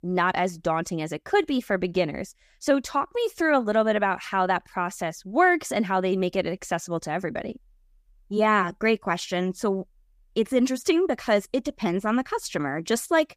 not as daunting as it could be for beginners. So, talk me through a little bit about how that process works and how they make it accessible to everybody. Yeah, great question. So, it's interesting because it depends on the customer. Just like